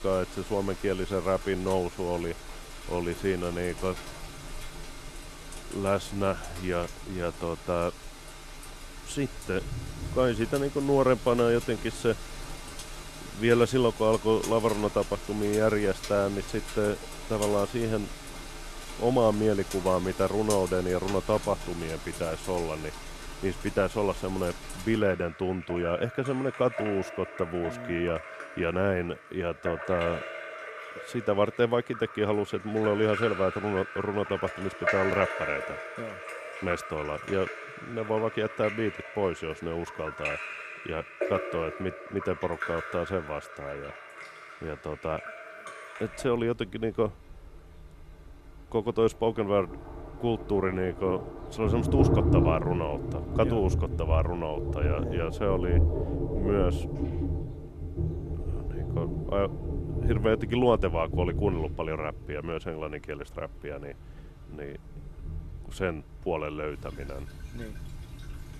että se suomenkielisen räpin nousu oli, oli siinä niin kuin läsnä. Ja, ja tota, sitten kai sitä niin kuin nuorempana jotenkin se, vielä silloin, kun alkoi lavarunatapahtumia järjestää, niin sitten tavallaan siihen omaan mielikuvaan, mitä runouden ja runotapahtumien pitäisi olla, niin niissä pitäisi olla semmoinen bileiden tuntu ja ehkä semmoinen katuuskottavuuskin mm. ja, ja näin. Ja tota, sitä varten teki halusi, että mulle oli ihan selvää, että runo, runotapahtumissa pitää olla räppäreitä mestoilla ja ne voi vaikka jättää biitit pois, jos ne uskaltaa ja katsoa, että mit, miten porukka ottaa sen vastaan. Ja, ja tota, et se oli jotenkin niinku, Koko tuo spoken word-kulttuuri niinku, Se oli semmoista uskottavaa runoutta, katuuskottavaa runoutta. Ja, niin. ja se oli myös... Niinko hirveä jotenkin luontevaa, kun oli kuunnellut paljon räppiä, myös englanninkielistä räppiä, niin... niin sen puolen löytäminen. Niin.